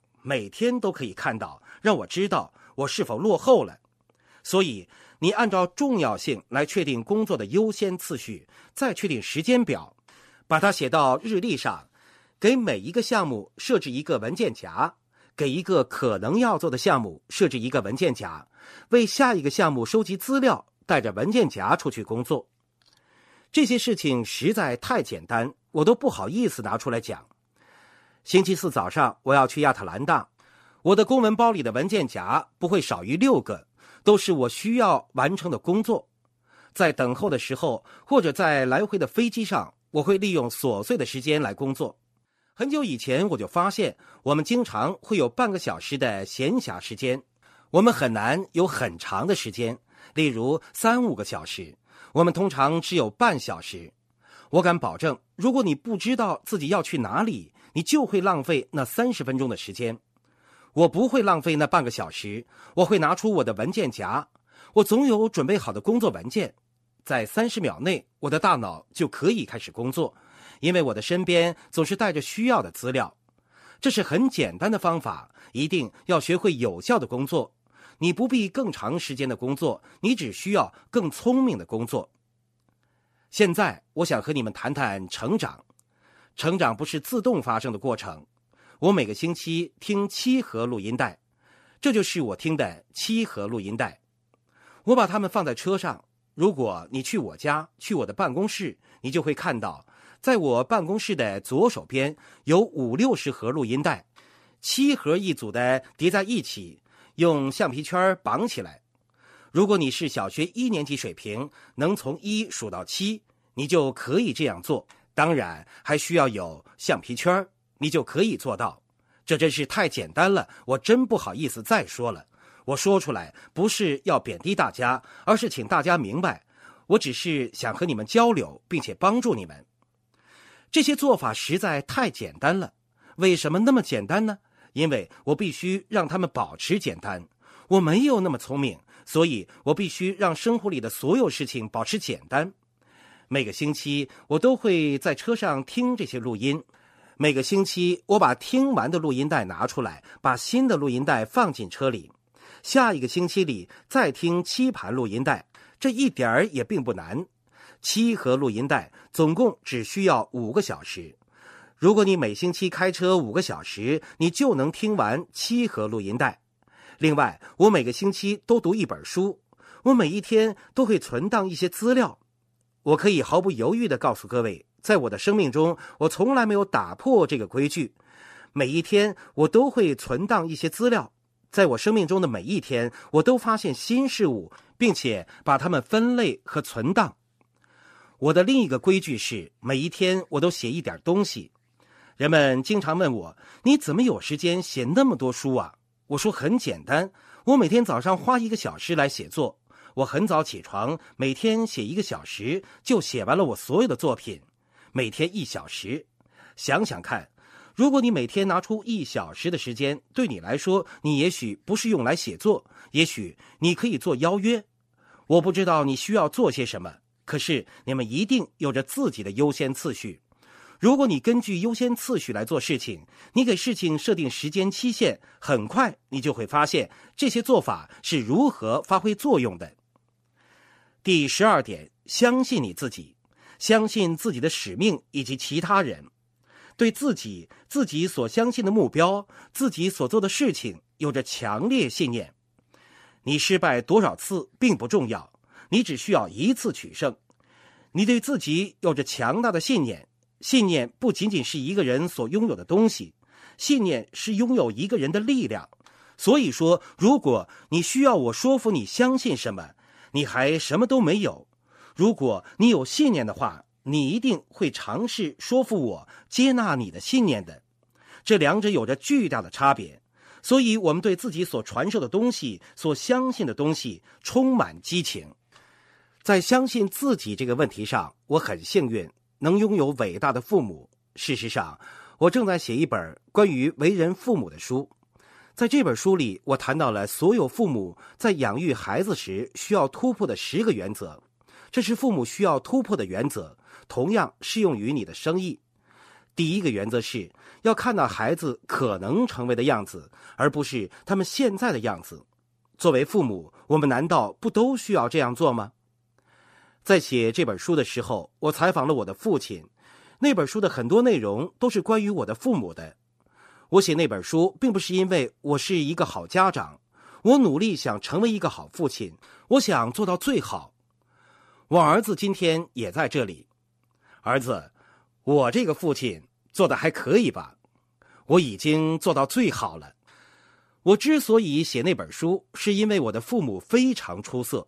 ，每天都可以看到，让我知道我是否落后了。所以，你按照重要性来确定工作的优先次序，再确定时间表，把它写到日历上。给每一个项目设置一个文件夹，给一个可能要做的项目设置一个文件夹，为下一个项目收集资料，带着文件夹出去工作。这些事情实在太简单，我都不好意思拿出来讲。星期四早上我要去亚特兰大，我的公文包里的文件夹不会少于六个。都是我需要完成的工作。在等候的时候，或者在来回的飞机上，我会利用琐碎的时间来工作。很久以前，我就发现我们经常会有半个小时的闲暇时间，我们很难有很长的时间，例如三五个小时。我们通常只有半小时。我敢保证，如果你不知道自己要去哪里，你就会浪费那三十分钟的时间。我不会浪费那半个小时，我会拿出我的文件夹，我总有准备好的工作文件，在三十秒内，我的大脑就可以开始工作，因为我的身边总是带着需要的资料。这是很简单的方法，一定要学会有效的工作。你不必更长时间的工作，你只需要更聪明的工作。现在，我想和你们谈谈成长。成长不是自动发生的过程。我每个星期听七盒录音带，这就是我听的七盒录音带。我把它们放在车上。如果你去我家，去我的办公室，你就会看到，在我办公室的左手边有五六十盒录音带，七盒一组的叠在一起，用橡皮圈绑起来。如果你是小学一年级水平，能从一数到七，你就可以这样做。当然，还需要有橡皮圈。你就可以做到，这真是太简单了。我真不好意思再说了。我说出来不是要贬低大家，而是请大家明白，我只是想和你们交流，并且帮助你们。这些做法实在太简单了，为什么那么简单呢？因为我必须让他们保持简单。我没有那么聪明，所以我必须让生活里的所有事情保持简单。每个星期，我都会在车上听这些录音。每个星期，我把听完的录音带拿出来，把新的录音带放进车里。下一个星期里再听七盘录音带，这一点儿也并不难。七盒录音带总共只需要五个小时。如果你每星期开车五个小时，你就能听完七盒录音带。另外，我每个星期都读一本书，我每一天都会存档一些资料。我可以毫不犹豫的告诉各位。在我的生命中，我从来没有打破这个规矩。每一天，我都会存档一些资料。在我生命中的每一天，我都发现新事物，并且把它们分类和存档。我的另一个规矩是，每一天我都写一点东西。人们经常问我：“你怎么有时间写那么多书啊？”我说：“很简单，我每天早上花一个小时来写作。我很早起床，每天写一个小时，就写完了我所有的作品。”每天一小时，想想看，如果你每天拿出一小时的时间，对你来说，你也许不是用来写作，也许你可以做邀约。我不知道你需要做些什么，可是你们一定有着自己的优先次序。如果你根据优先次序来做事情，你给事情设定时间期限，很快你就会发现这些做法是如何发挥作用的。第十二点，相信你自己。相信自己的使命，以及其他人，对自己自己所相信的目标、自己所做的事情有着强烈信念。你失败多少次并不重要，你只需要一次取胜。你对自己有着强大的信念，信念不仅仅是一个人所拥有的东西，信念是拥有一个人的力量。所以说，如果你需要我说服你相信什么，你还什么都没有。如果你有信念的话，你一定会尝试说服我接纳你的信念的。这两者有着巨大的差别，所以我们对自己所传授的东西、所相信的东西充满激情。在相信自己这个问题上，我很幸运能拥有伟大的父母。事实上，我正在写一本关于为人父母的书，在这本书里，我谈到了所有父母在养育孩子时需要突破的十个原则。这是父母需要突破的原则，同样适用于你的生意。第一个原则是要看到孩子可能成为的样子，而不是他们现在的样子。作为父母，我们难道不都需要这样做吗？在写这本书的时候，我采访了我的父亲。那本书的很多内容都是关于我的父母的。我写那本书，并不是因为我是一个好家长，我努力想成为一个好父亲，我想做到最好。我儿子今天也在这里，儿子，我这个父亲做的还可以吧？我已经做到最好了。我之所以写那本书，是因为我的父母非常出色